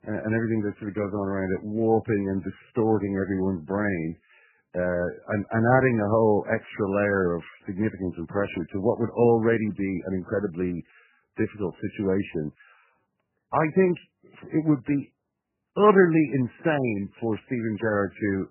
And everything that sort of goes on around it, warping and distorting everyone's brain uh, and, and adding a whole extra layer of significance and pressure to what would already be an incredibly difficult situation. I think it would be utterly insane for Stephen Jarrett to